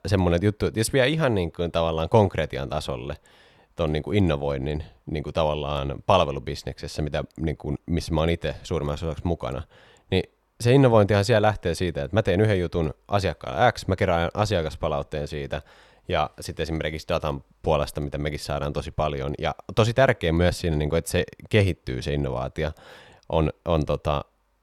semmoinen juttu, että jos ihan niin kuin tavallaan konkretian tasolle ton niinku innovoinnin niin tavallaan palvelubisneksessä, mitä niinku, missä mä oon itse suurimmassa osaksi mukana, niin se innovointihan siellä lähtee siitä, että mä teen yhden jutun asiakkaalle, X, mä kerään asiakaspalautteen siitä ja sitten esimerkiksi datan puolesta, mitä mekin saadaan tosi paljon ja tosi tärkeä myös siinä, että se kehittyy se innovaatio, on, on tota,